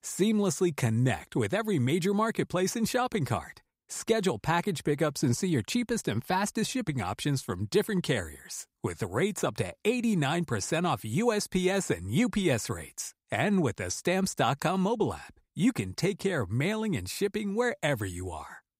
seamlessly connect with every major marketplace and shopping cart. Schedule package pickups and see your cheapest and fastest shipping options from different carriers. With rates up to 89% off USPS and UPS rates. And with the Stamps.com mobile app, you can take care of mailing and shipping wherever you are.